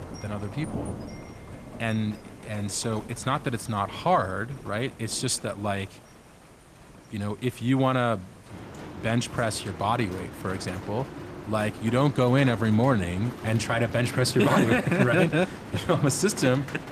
than other people and and so it's not that it's not hard, right? It's just that like, you know, if you wanna bench press your body weight, for example, like you don't go in every morning and try to bench press your body weight, right? You know a system